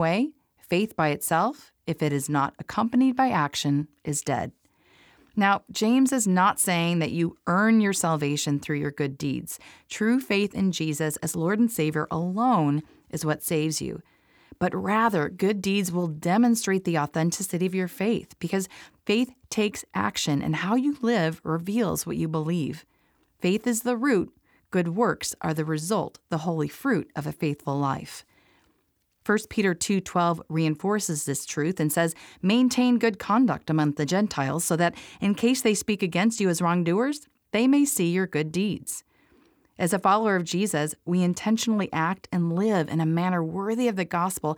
way, faith by itself, if it is not accompanied by action, is dead. Now, James is not saying that you earn your salvation through your good deeds. True faith in Jesus as Lord and Savior alone is what saves you. But rather, good deeds will demonstrate the authenticity of your faith because faith takes action, and how you live reveals what you believe. Faith is the root, good works are the result, the holy fruit of a faithful life. 1 Peter 2.12 reinforces this truth and says maintain good conduct among the Gentiles so that in case they speak against you as wrongdoers, they may see your good deeds. As a follower of Jesus, we intentionally act and live in a manner worthy of the gospel